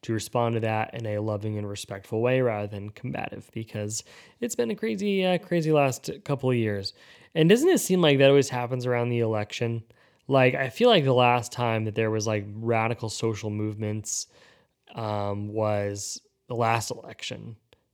to respond to that in a loving and respectful way rather than combative because it's been a crazy uh, crazy last couple of years and doesn't it seem like that always happens around the election like i feel like the last time that there was like radical social movements um, was the last election in